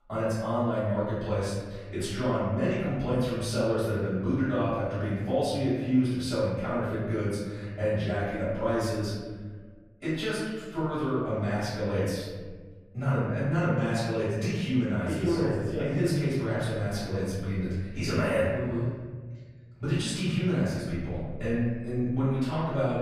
on its online marketplace. It's drawn many complaints from sellers that have been booted off after being falsely accused of selling counterfeit goods and jacking up prices. It just further emasculates, not em- not emasculates, dehumanizes. Dehumanizes. Yes. In his case, perhaps emasculates, being that he's a man. Mm-hmm. But it just dehumanizes people. And, and when we talk about